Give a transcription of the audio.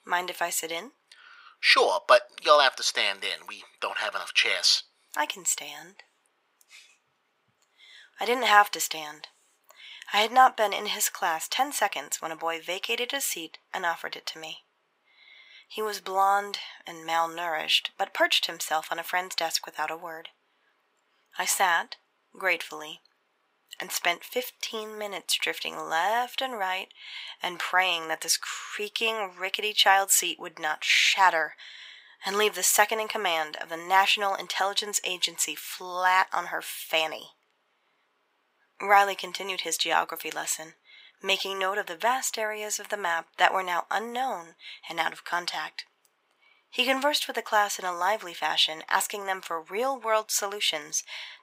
Mind if I sit in? Sure, but you'll have to stand in. We don't have enough chairs. I can stand. I didn't have to stand. I had not been in his class ten seconds when a boy vacated his seat and offered it to me. He was blonde and malnourished, but perched himself on a friend's desk without a word. I sat gratefully and spent fifteen minutes drifting left and right and praying that this creaking, rickety child's seat would not shatter and leave the second in command of the National Intelligence Agency flat on her fanny. Riley continued his geography lesson, making note of the vast areas of the map that were now unknown and out of contact. He conversed with the class in a lively fashion, asking them for real world solutions